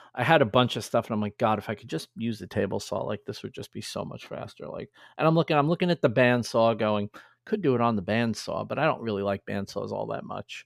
I had a bunch of stuff, and I'm like, God, if I could just use the table saw, like this would just be so much faster, like. And I'm looking, I'm looking at the bandsaw going, could do it on the bandsaw, but I don't really like bandsaws all that much,